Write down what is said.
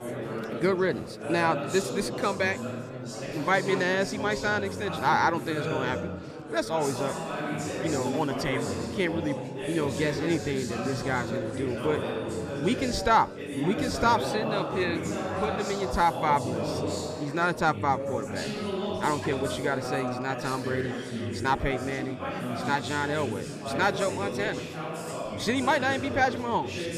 good riddance now this this could come back and bite me in the ass he might sign an extension I, I don't think it's gonna happen that's always up you know on the table you can't really you know guess anything that this guy is gonna do but we can stop. We can stop sitting up here putting him in your top five list. He's not a top five quarterback. I don't care what you got to say. He's not Tom Brady. He's not Peyton Manning. He's not John Elway. He's not Joe Montana. See, he might not even be Patrick Mahomes.